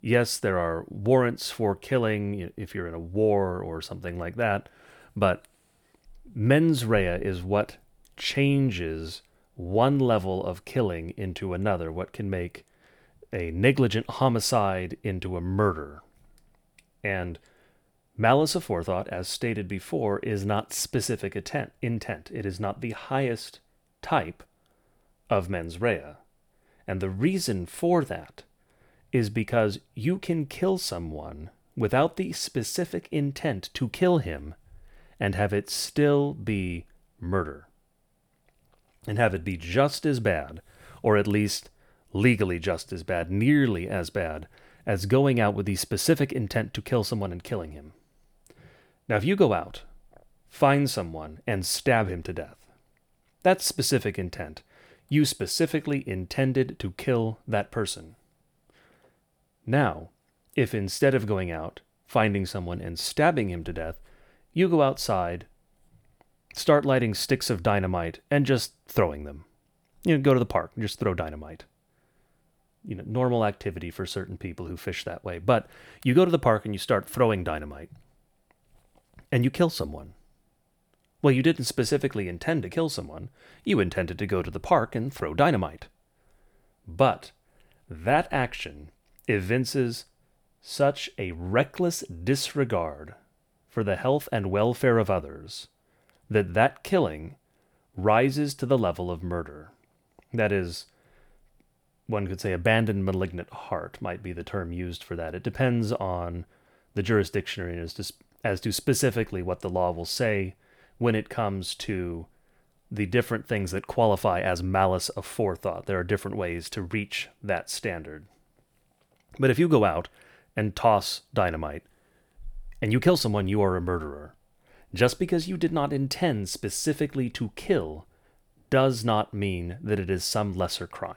Yes, there are warrants for killing if you're in a war or something like that, but mens rea is what changes one level of killing into another, what can make a negligent homicide into a murder. And malice aforethought, as stated before, is not specific intent. intent. It is not the highest type of mens rea. And the reason for that. Is because you can kill someone without the specific intent to kill him and have it still be murder. And have it be just as bad, or at least legally just as bad, nearly as bad, as going out with the specific intent to kill someone and killing him. Now, if you go out, find someone, and stab him to death, that's specific intent. You specifically intended to kill that person. Now, if instead of going out, finding someone and stabbing him to death, you go outside, start lighting sticks of dynamite and just throwing them. You know, go to the park and just throw dynamite. You know, normal activity for certain people who fish that way. But you go to the park and you start throwing dynamite and you kill someone. Well, you didn't specifically intend to kill someone. You intended to go to the park and throw dynamite. But that action evinces such a reckless disregard for the health and welfare of others that that killing rises to the level of murder that is one could say abandoned malignant heart might be the term used for that it depends on the jurisdiction. as to specifically what the law will say when it comes to the different things that qualify as malice aforethought there are different ways to reach that standard but if you go out and toss dynamite and you kill someone you are a murderer just because you did not intend specifically to kill does not mean that it is some lesser